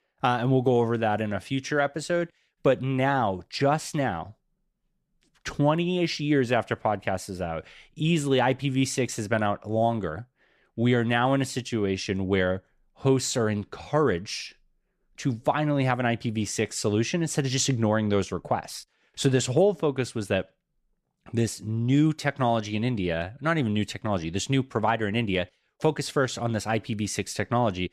and we'll go over that in a future episode. But now, just now, twenty ish years after podcast is out, easily IPv six has been out longer. We are now in a situation where hosts are encouraged to finally have an IPv6 solution instead of just ignoring those requests. So, this whole focus was that this new technology in India, not even new technology, this new provider in India focused first on this IPv6 technology.